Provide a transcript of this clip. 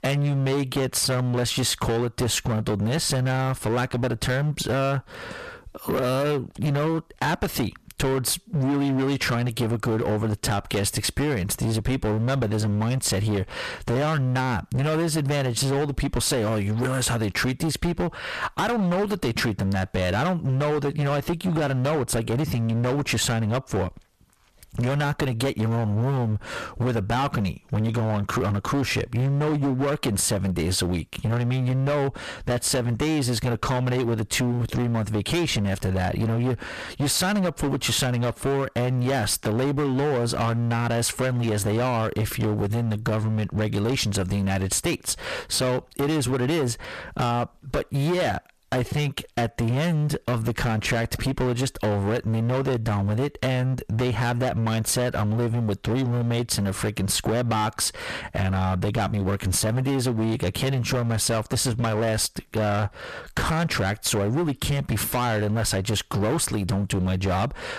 and you may get some. Let's just call it disgruntledness, and uh, for lack of better terms, uh, uh, you know, apathy towards really, really trying to give a good over-the-top guest experience. These are people. Remember, there's a mindset here. They are not. You know, there's advantages. All the people say, "Oh, you realize how they treat these people?" I don't know that they treat them that bad. I don't know that. You know, I think you got to know. It's like anything. You know what you're signing up for you're not going to get your own room with a balcony when you go on on a cruise ship you know you're working seven days a week you know what i mean you know that seven days is going to culminate with a two three month vacation after that you know you're you're signing up for what you're signing up for and yes the labor laws are not as friendly as they are if you're within the government regulations of the united states so it is what it is uh, but yeah I think at the end of the contract, people are just over it and they know they're done with it and they have that mindset. I'm living with three roommates in a freaking square box and uh, they got me working seven days a week. I can't enjoy myself. This is my last uh, contract, so I really can't be fired unless I just grossly don't do my job,